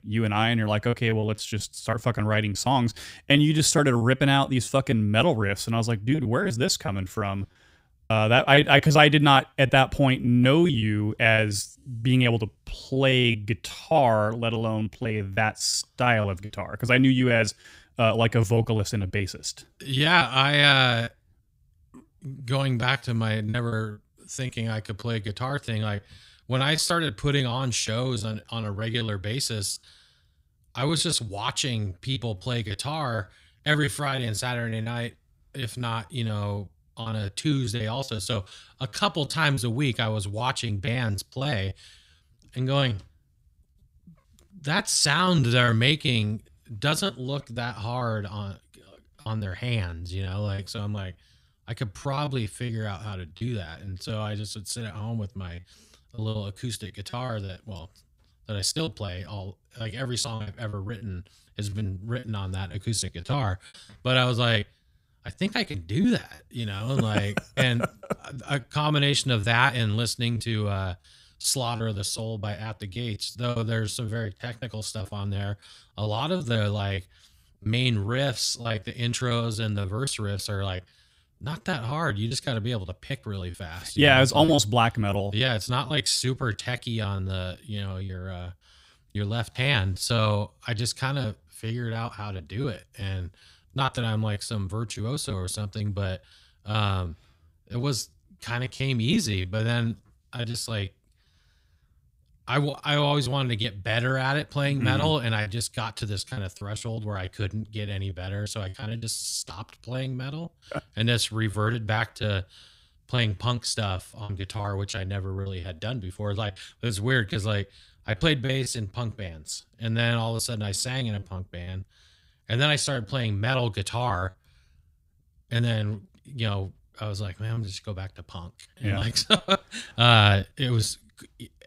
you and i and you're like okay well let's just start fucking writing songs and you just started ripping out these fucking metal riffs and i was like dude where is this coming from uh that i because I, I did not at that point know you as being able to play guitar let alone play that style of guitar because i knew you as uh, like a vocalist and a bassist yeah i uh going back to my never thinking i could play a guitar thing like when i started putting on shows on, on a regular basis i was just watching people play guitar every friday and saturday night if not you know on a tuesday also so a couple times a week i was watching bands play and going that sound they're making doesn't look that hard on on their hands you know like so i'm like i could probably figure out how to do that and so i just would sit at home with my a little acoustic guitar that well that I still play all like every song I've ever written has been written on that acoustic guitar but I was like I think I can do that you know like and a combination of that and listening to uh Slaughter of the Soul by At the Gates though there's some very technical stuff on there a lot of the like main riffs like the intros and the verse riffs are like not that hard. You just gotta be able to pick really fast. You yeah, know, it's, it's almost like, black metal. Yeah, it's not like super techie on the, you know, your uh your left hand. So I just kind of figured out how to do it. And not that I'm like some virtuoso or something, but um it was kind of came easy, but then I just like I, w- I always wanted to get better at it playing metal mm. and I just got to this kind of threshold where I couldn't get any better so I kind of just stopped playing metal and just reverted back to playing punk stuff on guitar which I never really had done before it's like it's weird cuz like I played bass in punk bands and then all of a sudden I sang in a punk band and then I started playing metal guitar and then you know I was like man I'm just gonna go back to punk and yeah. like so, uh it was